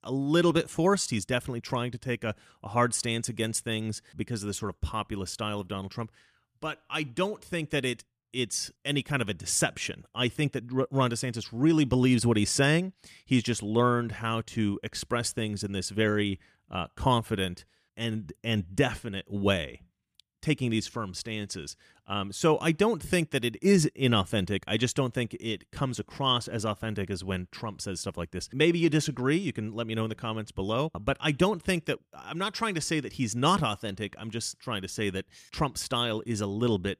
a little bit forced he's definitely trying to take a, a hard stance against things because of the sort of populist style of donald trump but i don't think that it it's any kind of a deception. I think that R- Ron DeSantis really believes what he's saying. He's just learned how to express things in this very uh, confident and and definite way, taking these firm stances. Um, so I don't think that it is inauthentic. I just don't think it comes across as authentic as when Trump says stuff like this. Maybe you disagree. You can let me know in the comments below. But I don't think that I'm not trying to say that he's not authentic. I'm just trying to say that Trump's style is a little bit